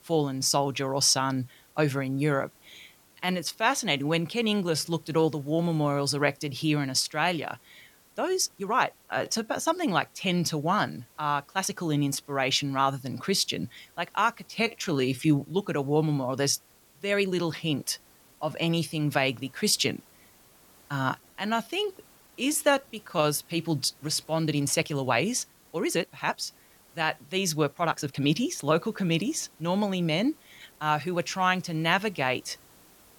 Fallen soldier or son over in Europe. And it's fascinating. When Ken Inglis looked at all the war memorials erected here in Australia, those, you're right, it's about something like 10 to 1 are classical in inspiration rather than Christian. Like architecturally, if you look at a war memorial, there's very little hint of anything vaguely Christian. Uh, And I think, is that because people responded in secular ways, or is it perhaps? That these were products of committees, local committees, normally men, uh, who were trying to navigate